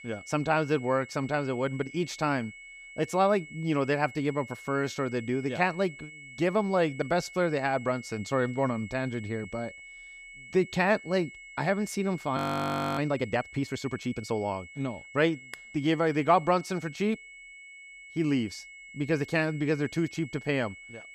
Yeah. Sometimes it works, sometimes it wouldn't. But each time, it's not like you know they have to give up for first or they do. They yeah. can't like give them like the best player they had, Brunson. Sorry, I'm going on a tangent here, but they can't like. I haven't seen them find like a depth piece for super cheap in so long. No, right? They gave like, they got Brunson for cheap. He leaves because they can't because they're too cheap to pay him.